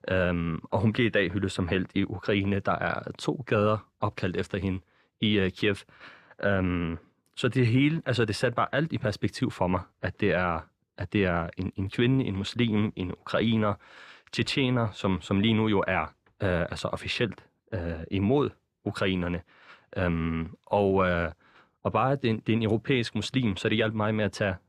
og hun bliver i dag hyldet som held i Ukraine. Der er to gader opkaldt efter hende i øh, Kiev. Øhm, så det hele, altså det satte bare alt i perspektiv for mig, at det er, at det er en, en kvinde, en muslim, en ukrainer, tjetjener, som, som lige nu jo er Uh, altså officielt uh, imod ukrainerne, um, og, uh, og bare at det, det er en europæisk muslim, så det hjalp mig med at